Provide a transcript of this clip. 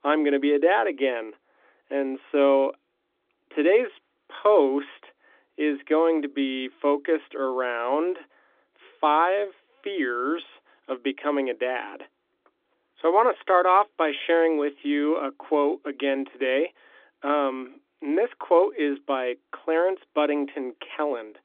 i'm going to be a dad again and so today's post is going to be focused around five fears of becoming a dad, so I want to start off by sharing with you a quote again today. Um, and this quote is by Clarence Buddington Kelland,